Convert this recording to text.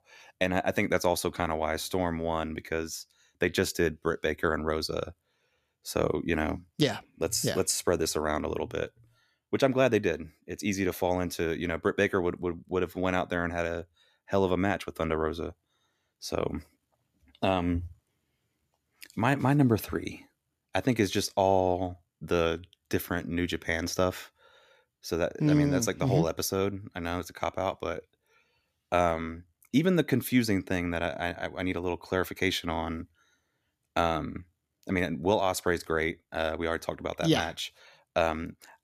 And I think that's also kind of why Storm won because they just did Britt Baker and Rosa. So you know, yeah. Let's yeah. let's spread this around a little bit, which I'm glad they did. It's easy to fall into. You know, Britt Baker would would would have went out there and had a hell of a match with Thunder Rosa. So, um. My, my number three, I think is just all the different New Japan stuff. So that mm, I mean that's like the mm-hmm. whole episode. I know it's a cop out, but um, even the confusing thing that I, I, I need a little clarification on. Um, I mean Will Osprey is great. Uh, we already talked about that yeah. match. Um,